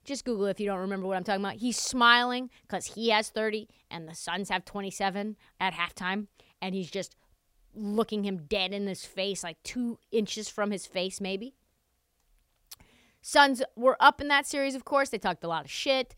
Just Google it if you don't remember what I'm talking about. He's smiling because he has 30 and the Suns have 27 at halftime, and he's just looking him dead in his face, like two inches from his face, maybe. Suns were up in that series, of course. They talked a lot of shit.